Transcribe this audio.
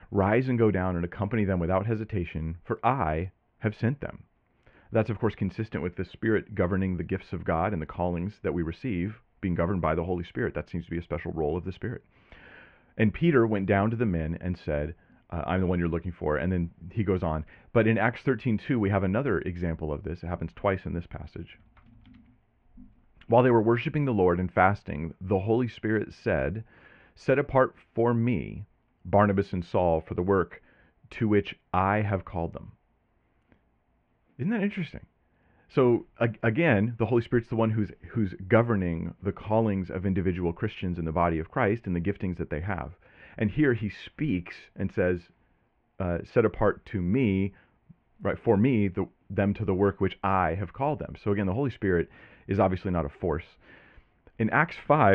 Rise and go down and accompany them without hesitation, for I have sent them. That's, of course, consistent with the Spirit governing the gifts of God and the callings that we receive, being governed by the Holy Spirit. That seems to be a special role of the Spirit. And Peter went down to the men and said, uh, I'm the one you're looking for. And then he goes on. But in Acts 13, 2, we have another example of this. It happens twice in this passage while they were worshiping the lord and fasting the holy spirit said set apart for me barnabas and saul for the work to which i have called them isn't that interesting so again the holy spirit's the one who's who's governing the callings of individual christians in the body of christ and the giftings that they have and here he speaks and says uh, set apart to me right for me the them to the work which I have called them. So again, the Holy Spirit is obviously not a force. In Acts